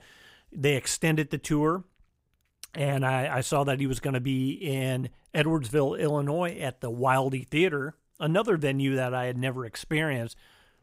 they extended the tour and I, I saw that he was going to be in edwardsville illinois at the wildy theater another venue that i had never experienced